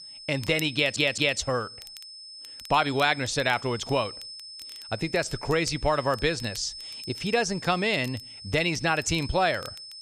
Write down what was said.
and then he gets hurt bobby wagner said afterwards quote i think that's the crazy part of our business if he doesn't come in then he's not a team player